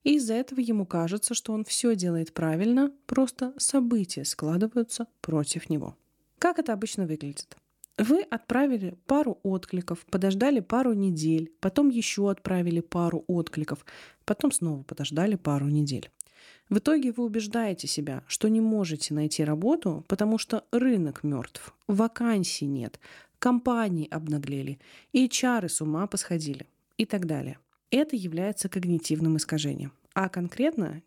И из-за этого ему кажется, что он все делает правильно, просто события складываются против него. Как это обычно выглядит? Вы отправили пару откликов, подождали пару недель, потом еще отправили пару откликов, потом снова подождали пару недель. В итоге вы убеждаете себя, что не можете найти работу, потому что рынок мертв, вакансий нет, компании обнаглели, и чары с ума посходили, и так далее. Это является когнитивным искажением а конкретно